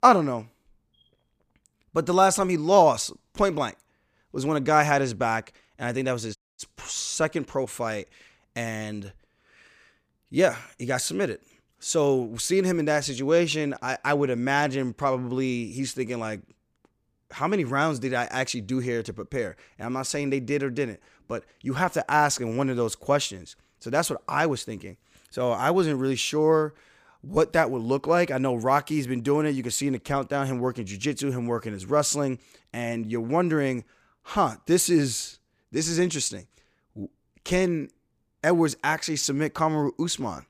i don't know but the last time he lost point blank was when a guy had his back and i think that was his second pro fight and yeah he got submitted so seeing him in that situation i i would imagine probably he's thinking like how many rounds did I actually do here to prepare? And I'm not saying they did or didn't, but you have to ask in one of those questions. So that's what I was thinking. So I wasn't really sure what that would look like. I know Rocky's been doing it. You can see in the countdown, him working jiu-jitsu, him working his wrestling. And you're wondering, huh, this is this is interesting. Can Edwards actually submit Kamaru Usman